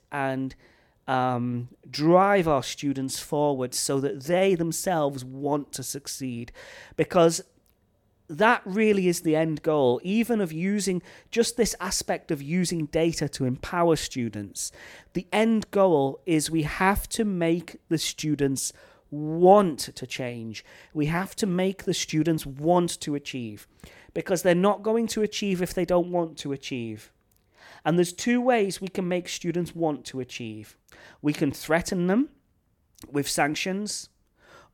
and um, drive our students forward so that they themselves want to succeed. Because that really is the end goal, even of using just this aspect of using data to empower students. The end goal is we have to make the students want to change. We have to make the students want to achieve. Because they're not going to achieve if they don't want to achieve. And there's two ways we can make students want to achieve. We can threaten them with sanctions,